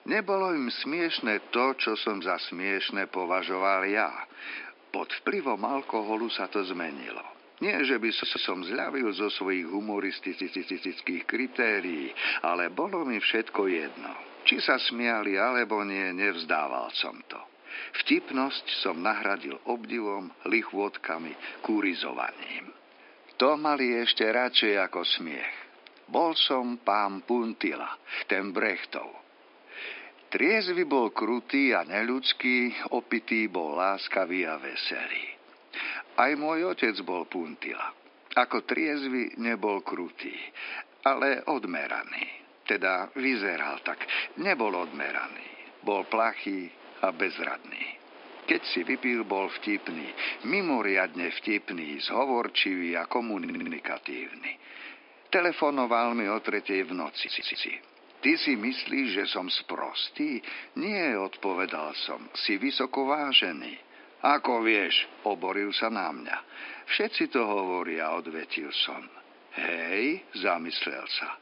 Nebolo im smiešne to, čo som za smiešne považoval ja. Pod vplyvom alkoholu sa to zmenilo. Nie, že by som zľavil zo svojich humoristických kritérií, ale bolo mi všetko jedno. Či sa smiali alebo nie, nevzdával som to. Vtipnosť som nahradil obdivom, lichvotkami, kurizovaním. To mali ešte radšej ako smiech. Bol som pán Puntila, ten Brechtov. Triezvy bol krutý a neľudský, opitý bol láskavý a veselý. Aj môj otec bol puntila. Ako triezvy nebol krutý, ale odmeraný. Teda vyzeral tak, nebol odmeraný. Bol plachý a bezradný. Keď si vypil, bol vtipný, mimoriadne vtipný, zhovorčivý a komunikatívny. Telefonoval mi o tretej v noci. Ty si myslíš, že som sprostý? Nie, odpovedal som. Si vysoko vážený. Ako vieš, oboril sa na mňa. Všetci to hovoria, odvetil som. Hej, zamyslel sa.